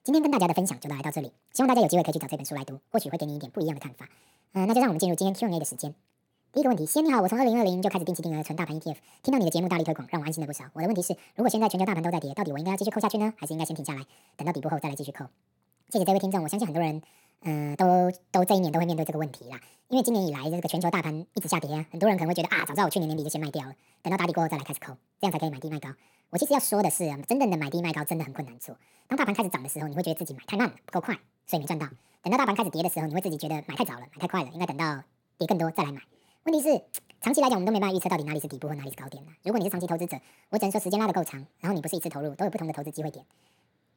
今天跟大家的分享就到来到这里，希望大家有机会可以去找这本书来读，或许会给你一点不一样的看法。嗯、呃，那就让我们进入今天 Q A 的时间。第一个问题，先你好，我从二零二零就开始定期定额存大盘 ETF，听到你的节目大力推广，让我安心了不少。我的问题是，如果现在全球大盘都在跌，到底我应该要继续扣下去呢，还是应该先停下来，等到底部后再来继续扣？谢谢这位听众，我相信很多人，呃，都都这一年都会面对这个问题啦，因为今年以来这个全球大盘一直下跌啊，很多人可能会觉得啊，早知道我去年年底就先卖掉了。等到打底过后再来开始扣，这样才可以买低卖高。我其实要说的是，真正的买低卖高真的很困难做。当大盘开始涨的时候，你会觉得自己买太慢了，不够快，所以没赚到。等到大盘开始跌的时候，你会自己觉得买太早了，买太快了，应该等到跌更多再来买。问题是，长期来讲，我们都没办法预测到底哪里是底部或哪里是高点呐。如果你是长期投资者，我只能说时间拉得够长。然后你不是一次投入，都有不同的投资机会点